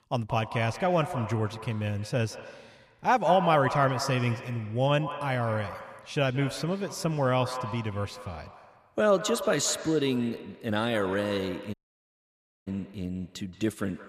On the podcast, got one from George that came in. and Says, "I have all my retirement savings in one IRA. Should I move some of it somewhere else to be diversified?" Well, just by splitting an IRA in into different